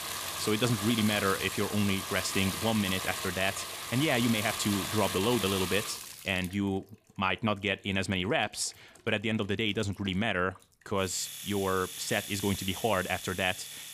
So it doesn't really matter if you're only resting 1 minute after that. And yeah, you may have to drop the load a little bit and you might not get in as many reps, but at the end of the day it doesn't really matter because your set is going to be hard after that